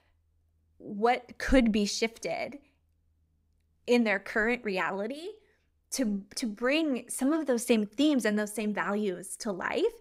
what could be shifted in their current reality. To to bring some of those same themes and those same values to life,